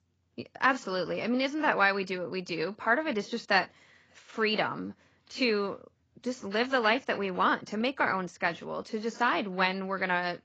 Absolutely. I mean, isn't that why we do what we do? Part of it is just that freedom to just live the life that we want, to make our own schedule, to decide when we're going to